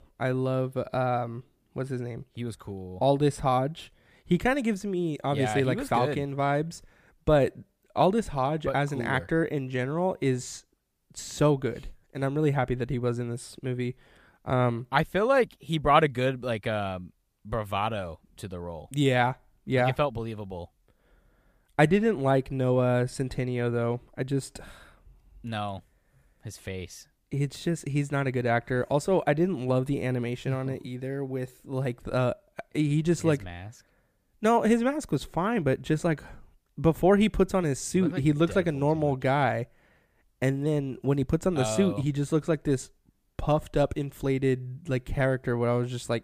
I love, um, what's his name? He was cool, Aldous Hodge. He kind of gives me obviously yeah, like Falcon good. vibes, but Aldous Hodge but as cooler. an actor in general is so good, and I'm really happy that he was in this movie. Um, I feel like he brought a good like uh, bravado to the role. Yeah, yeah, he felt believable. I didn't like Noah Centineo though. I just no, his face. It's just he's not a good actor. Also, I didn't love the animation mm-hmm. on it either. With like the uh, he just his like mask. No, his mask was fine, but just like before he puts on his suit, he looks he like a normal head. guy. And then when he puts on the oh. suit, he just looks like this puffed up inflated like character where I was just